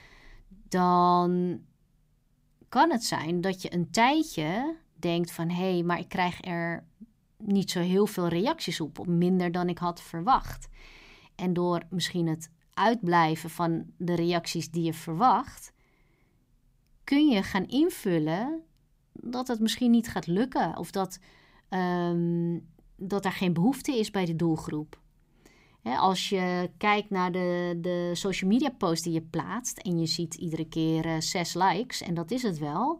dan kan het zijn dat je een tijdje denkt van hé, hey, maar ik krijg er. Niet zo heel veel reacties op, op, minder dan ik had verwacht. En door misschien het uitblijven van de reacties die je verwacht. kun je gaan invullen dat het misschien niet gaat lukken. of dat, um, dat er geen behoefte is bij de doelgroep. Hè, als je kijkt naar de, de social media post die je plaatst. en je ziet iedere keer uh, zes likes, en dat is het wel.